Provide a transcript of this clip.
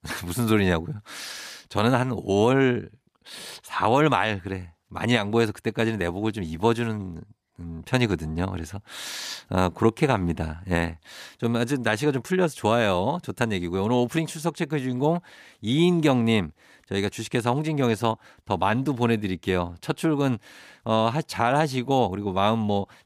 무슨 소리냐고요? 저는 한 5월, 4월 말, 그래. 많이 양보해서 그때까지는 내복을 좀 입어주는. 편이거든요. 그래서, 그렇게 갑니다. 예. 네. 좀, 아직 날씨가 좀 풀려서 좋아요. 좋단 얘기고요. 오늘 오프닝 출석 체크 주인공, 이인경님. 저희가 주식회사 홍진경에서 더 만두 보내드릴게요. 첫 출근, 잘 하시고, 그리고 마음 뭐,